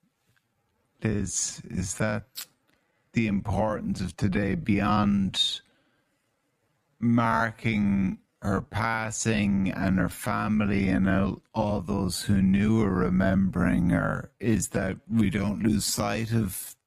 is is that the importance of today beyond? Marking her passing and her family and all, all those who knew are remembering her. Is that we don't lose sight of